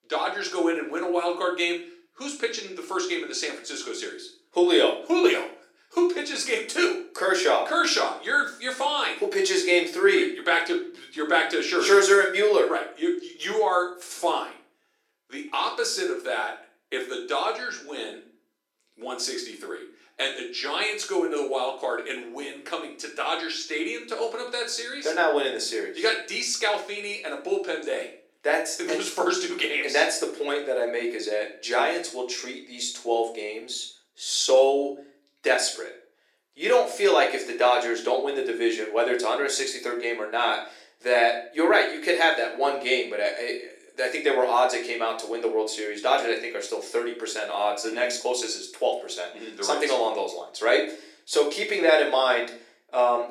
Dodgers go in and win a wild card game. Who's pitching the first game of the San Francisco series? Julio. Julio. Who pitches game two? Kershaw. Kershaw. You're you're fine. Who pitches game three? You're back to you're back to Scherzer, Scherzer and Bueller. Right. You you are fine. The opposite of that, if the Dodgers win. 163 and the giants go into the wild card and win coming to dodger stadium to open up that series they're not winning the series you got d-scalfini and a bullpen day that's in those first two games and that's the point that i make is that giants will treat these 12 games so desperate you don't feel like if the Dodgers don't win the division, whether it's under a sixty-third game or not, that you're right. You could have that one game, but I, I, I think there were odds that came out to win the World Series. Dodgers, I think, are still thirty percent odds. The mm-hmm. next closest is mm-hmm. twelve percent, something race. along those lines, right? So keeping that in mind, um,